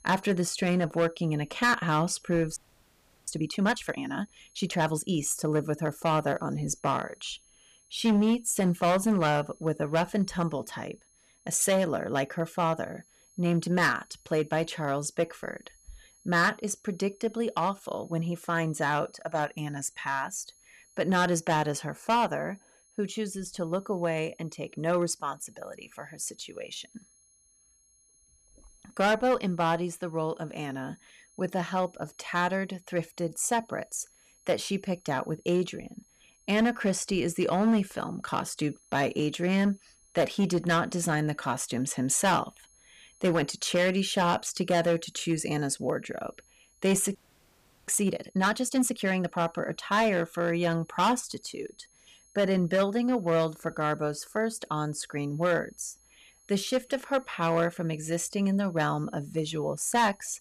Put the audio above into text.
After the strain of working in a cat house proves to be too much for Anna, she travels east to live with her father on his barge. She meets and falls in love with a rough and tumble type, a sailor like her father, named Matt, played by Charles Bickford. Matt is predictably awful when he finds out about Anna's past, but not as bad as her father, who chooses to look away and take no responsibility for her situation. Garbo embodies the role of Anna with the help of tattered, thrifted separates that she picked out with Adrian. Anna Christie is the only film costumed by Adrian that he did not design the costumes himself. They went to charity shops together to choose Anna's wardrobe. They succeeded, not just in securing the proper attire for a young prostitute, but in building a world for Garbo's first on screen words. The shift of her power from existing in the realm of visual sex,